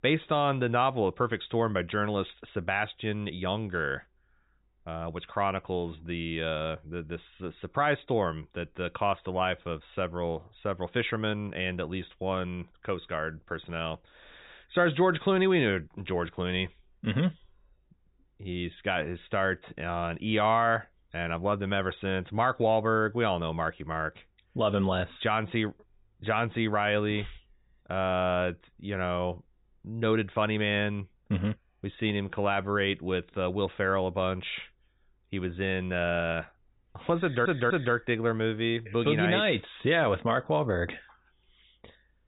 based on the novel *A Perfect Storm* by journalist Sebastian Younger, uh, which chronicles the uh, this the, the surprise storm that uh, cost the life of several several fishermen and at least one Coast Guard personnel. It stars George Clooney. We knew George Clooney. Mm-hmm. He's got his start on ER. And I've loved him ever since. Mark Wahlberg, we all know Marky Mark, love him less. John C. John C. Riley, uh, you know, noted funny man. Mm-hmm. We've seen him collaborate with uh, Will Farrell a bunch. He was in uh, what was a Dirk Diggler movie, Boogie, Boogie Nights. Nights. Yeah, with Mark Wahlberg.